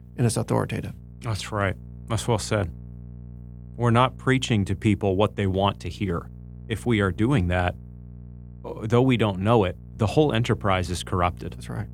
and it's authoritative. That's right. That's well said. We're not preaching to people what they want to hear. If we are doing that, though we don't know it, the whole enterprise is corrupted. That's right.